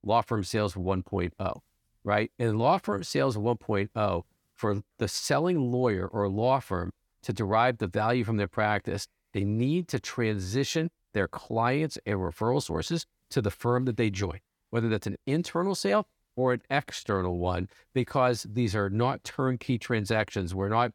law firm sales 1.0, right? In law firm sales 1.0, for the selling lawyer or law firm to derive the value from their practice, they need to transition their clients and referral sources to the firm that they join, whether that's an internal sale. Or an external one because these are not turnkey transactions. We're not